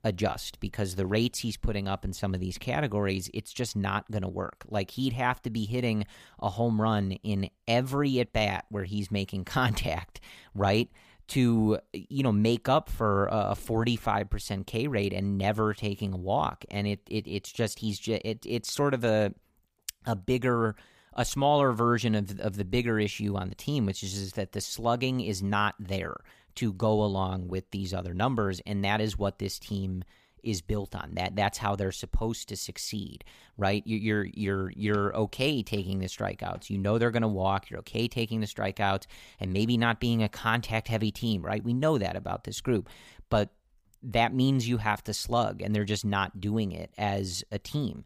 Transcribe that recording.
adjust because the rates he's putting up in some of these categories it's just not going to work like he'd have to be hitting a home run in every at bat where he's making contact right to you know make up for a 45% k rate and never taking a walk and it it it's just he's just, it it's sort of a a bigger a smaller version of of the bigger issue on the team, which is, is that the slugging is not there to go along with these other numbers, and that is what this team is built on. That that's how they're supposed to succeed, right? You're you're you're, you're okay taking the strikeouts. You know they're going to walk. You're okay taking the strikeouts, and maybe not being a contact heavy team, right? We know that about this group, but that means you have to slug, and they're just not doing it as a team,